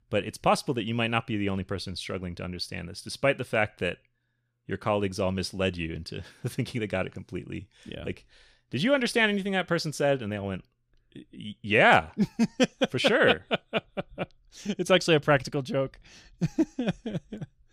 But it's possible that you might not be the only person struggling to understand this, despite the fact that. Your colleagues all misled you into thinking they got it completely. Yeah. Like, did you understand anything that person said? And they all went, Yeah, for sure. It's actually a practical joke.